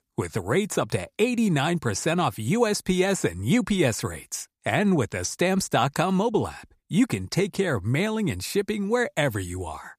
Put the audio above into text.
With rates up to 89% off USPS and UPS rates. And with the Stamps.com mobile app, you can take care of mailing and shipping wherever you are.